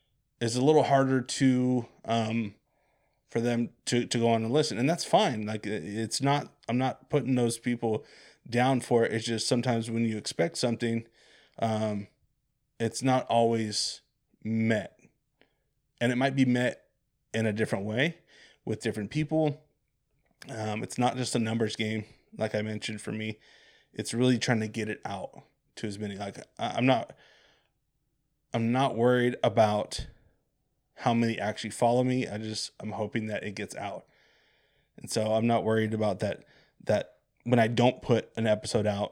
is' a little harder to um, for them to, to go on and listen and that's fine like it's not I'm not putting those people down for it it's just sometimes when you expect something um, it's not always met and it might be met in a different way with different people um, it's not just a numbers game like i mentioned for me it's really trying to get it out to as many like I- i'm not i'm not worried about how many actually follow me i just i'm hoping that it gets out and so i'm not worried about that that when i don't put an episode out